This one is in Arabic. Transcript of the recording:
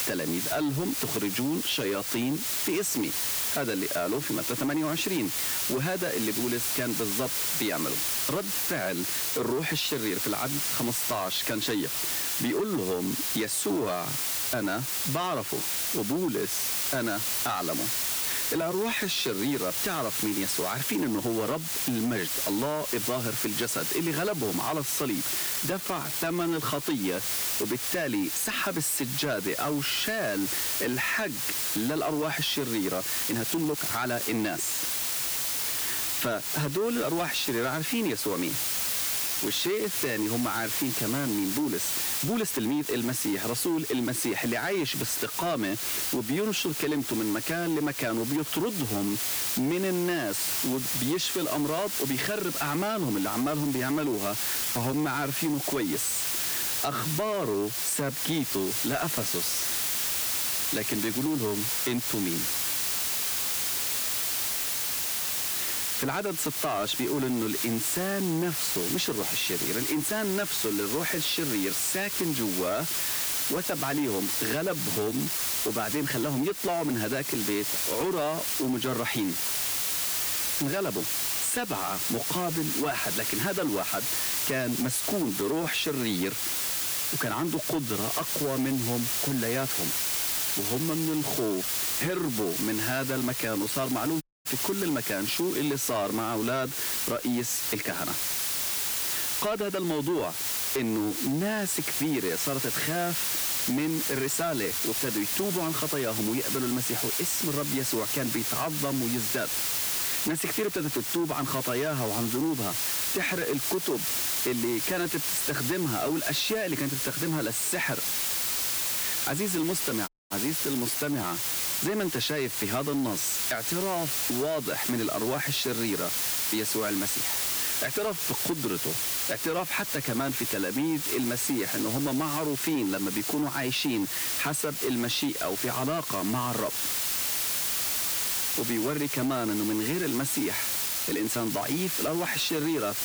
قال لهم تخرجون شياطين في اسمي هذا اللي قاله في متى 28 وهذا اللي بولس كان بالضبط بيعمله رد فعل الروح الشرير في العدد 15 كان شيق، بيقول لهم يسوع أنا بعرفه وبولس أنا أعلمه. الأرواح الشريرة بتعرف مين يسوع، عارفين إنه هو رب المجد، الله الظاهر في الجسد اللي غلبهم على الصليب، دفع ثمن الخطية وبالتالي سحب السجادة أو شال الحق للأرواح الشريرة إنها تملك على الناس. فهدول الأرواح الشريرة عارفين يسوع مين. والشيء الثاني هم عارفين كمان مين بولس. بولس تلميذ المسيح، رسول المسيح اللي عايش باستقامة وبينشر كلمته من مكان لمكان وبيطردهم من الناس وبيشفي الأمراض وبيخرب أعمالهم اللي عمالهم بيعملوها، فهم عارفينه كويس. أخباره سابكيته لأفسس. لكن بيقولوا لهم أنتو مين؟ في العدد 16 بيقول انه الانسان نفسه مش الروح الشرير، الانسان نفسه اللي الروح الشرير ساكن جواه وثب عليهم غلبهم وبعدين خلاهم يطلعوا من هذاك البيت عرى ومجرّحين انغلبوا سبعه مقابل واحد، لكن هذا الواحد كان مسكون بروح شرير وكان عنده قدره اقوى منهم كلياتهم. وهم من الخوف هربوا من هذا المكان وصار معلوم في كل المكان شو اللي صار مع اولاد رئيس الكهنه. قاد هذا الموضوع انه ناس كثيره صارت تخاف من الرساله وابتدوا يتوبوا عن خطاياهم ويقبلوا المسيح واسم الرب يسوع كان بيتعظم ويزداد. ناس كثيره ابتدت تتوب عن خطاياها وعن ذنوبها، تحرق الكتب اللي كانت بتستخدمها او الاشياء اللي كانت بتستخدمها للسحر. عزيز المستمع عزيزة المستمعة زي ما انت شايف في هذا النص اعتراف واضح من الأرواح الشريرة بيسوع المسيح اعتراف بقدرته اعتراف حتى كمان في تلاميذ المسيح انه هم معروفين لما بيكونوا عايشين حسب المشيئة وفي علاقة مع الرب وبيوري كمان انه من غير المسيح الانسان ضعيف الارواح الشريرة